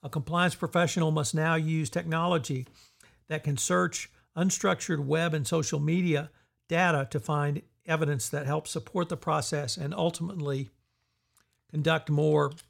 A compliance professional must now use technology that can search unstructured web and social media data to find evidence that helps support the process and ultimately. Conduct more